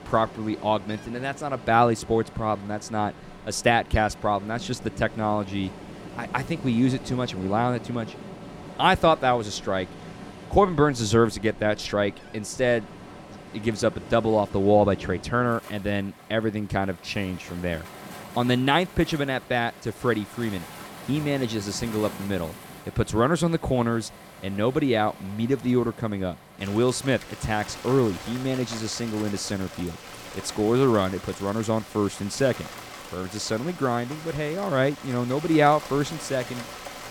properly augmented. And that's not a Bally Sports problem. That's not a StatCast problem. That's just the technology. I, I think we use it too much and we rely on it too much. I thought that was a strike. Corbin Burns deserves to get that strike. Instead, he gives up a double off the wall by Trey Turner. And then everything kind of changed from there. On the ninth pitch of an at bat to Freddie Freeman. He manages a single up the middle. It puts runners on the corners, and nobody out. Meat of the order coming up. And Will Smith attacks early. He manages a single into center field. It scores a run. It puts runners on first and second. Burns is suddenly grinding, but hey, all right. You know, nobody out, first and second.